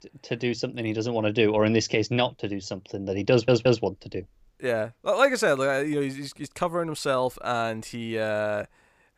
to do something he doesn't want to do, or in this case, not to do something that he does want to do. Yeah, like I said, you know, he's, he's covering himself, and he